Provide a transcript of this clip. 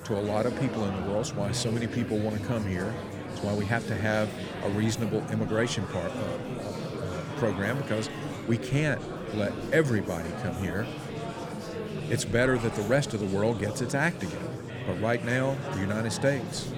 to a lot of people in the world. That's why so many people want to come here. It's why we have to have a reasonable immigration par- uh, uh, uh, program because we can't let everybody come here. It's better that the rest of the world gets its act together. But right now the United States